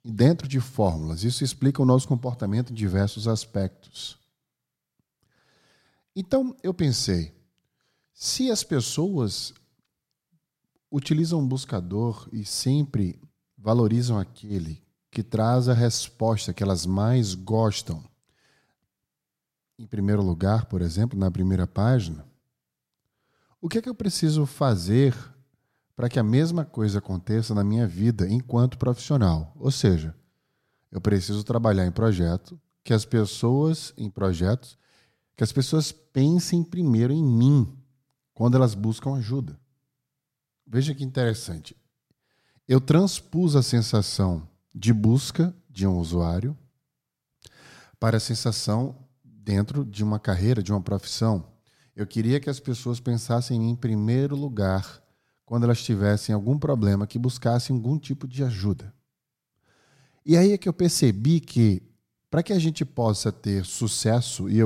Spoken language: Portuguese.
e dentro de fórmulas, isso explica o nosso comportamento em diversos aspectos. Então, eu pensei, se as pessoas utilizam um buscador e sempre valorizam aquele que traz a resposta que elas mais gostam. Em primeiro lugar, por exemplo, na primeira página, o que é que eu preciso fazer para que a mesma coisa aconteça na minha vida enquanto profissional? Ou seja, eu preciso trabalhar em projeto que as pessoas em projetos, que as pessoas pensem primeiro em mim quando elas buscam ajuda. Veja que interessante. Eu transpus a sensação de busca de um usuário para a sensação, dentro de uma carreira, de uma profissão. Eu queria que as pessoas pensassem em primeiro lugar quando elas tivessem algum problema, que buscassem algum tipo de ajuda. E aí é que eu percebi que, para que a gente possa ter sucesso, e